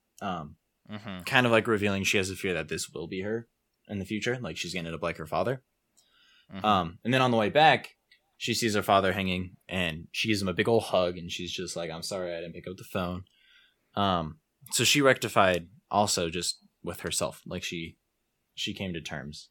um, mm-hmm. kind of like revealing she has a fear that this will be her in the future, like she's going to up like her father. Mm-hmm. Um, and then on the way back, she sees her father hanging, and she gives him a big old hug, and she's just like, "I'm sorry, I didn't pick up the phone." Um, so she rectified, also just with herself like she she came to terms